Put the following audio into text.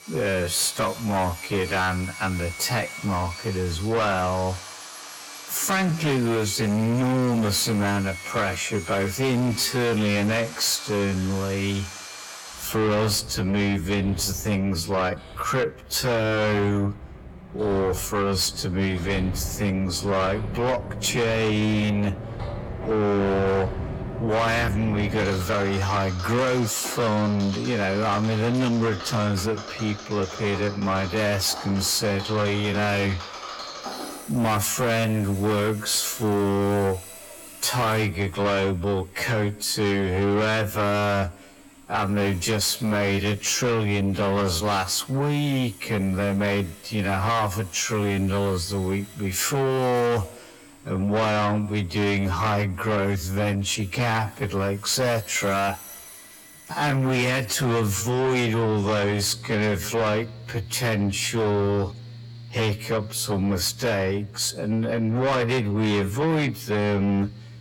a stock market and, and a tech market as well. Frankly, there was an enormous amount of pressure both internally and externally for us to move into things like crypto or for us to move into things like blockchain or why haven't we got a very high growth fund? You know, I mean, the number of times that people appeared at my desk and said, "Like, well, you know, my friend works for Tiger Global, KOTU, whoever. And they've just made a trillion dollars last week and they made you know half a trillion dollars the week before. And why aren't we doing high growth venture capital, et cetera? And we had to avoid all those kind of like potential hiccups or mistakes. And, and why did we avoid them?